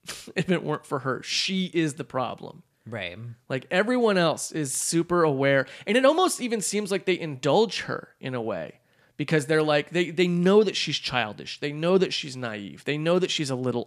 if it weren't for her she is the problem right like everyone else is super aware and it almost even seems like they indulge her in a way because they're like, they, they know that she's childish. They know that she's naive. They know that she's a little